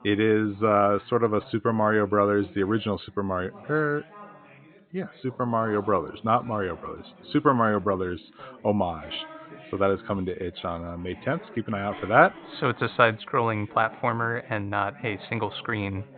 It is uh, sort of a Super Mario Brothers, the original Super Mario, er, yeah, Super Mario Brothers, not Mario Brothers, Super Mario Brothers homage. So that is coming to itch on uh, May 10th. Keep an eye out for that. So it's a side-scrolling platformer and not a single-screen